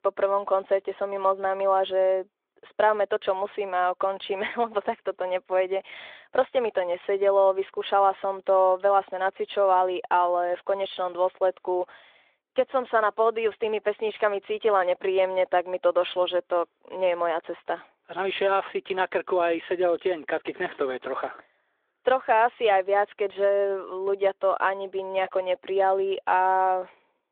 po prvom koncerte som im oznámila, že správme to, čo musíme a okončíme, lebo takto to nepojde. Proste mi to nesedelo, vyskúšala som to, veľa sme nacvičovali, ale v konečnom dôsledku, keď som sa na pódiu s tými pesničkami cítila nepríjemne, tak mi to došlo, že to nie je moja cesta. A asi ti na krku aj sedel tieň Katky Knechtové trocha. Trocha asi aj viac, keďže ľudia to ani by nejako neprijali a